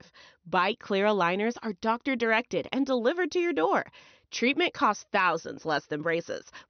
Byte clear aligners are doctor-directed and delivered to your door. Treatment costs thousands less than braces.